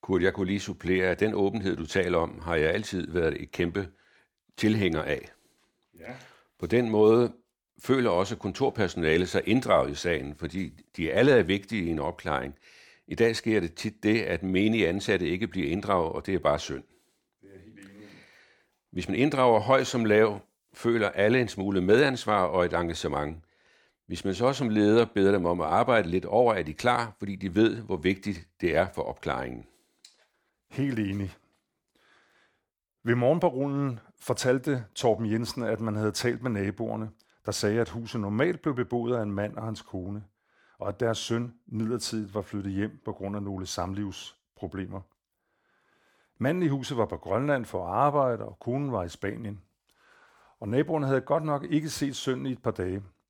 Kurt, jeg kunne lige supplere, at den åbenhed, du taler om, har jeg altid været et kæmpe tilhænger af. Ja. På den måde føler også kontorpersonale sig inddraget i sagen, fordi de alle er vigtige i en opklaring. I dag sker det tit det, at menige ansatte ikke bliver inddraget, og det er bare synd. Det er helt hvis man inddrager høj som lav, føler alle en smule medansvar og et engagement. Hvis man så som leder beder dem om at arbejde lidt over, er de klar, fordi de ved, hvor vigtigt det er for opklaringen. Helt enig. Ved morgenparolen fortalte Torben Jensen, at man havde talt med naboerne, der sagde, at huset normalt blev beboet af en mand og hans kone, og at deres søn midlertidigt var flyttet hjem på grund af nogle samlivsproblemer. Manden i huset var på Grønland for at arbejde, og konen var i Spanien. Og naboerne havde godt nok ikke set sønnen i et par dage.